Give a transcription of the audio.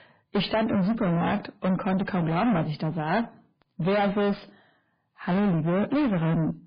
Ich stand im Supermarkt und konnte kaum glauben, was ich da sah. Versus: Hallo, liebe Leserin.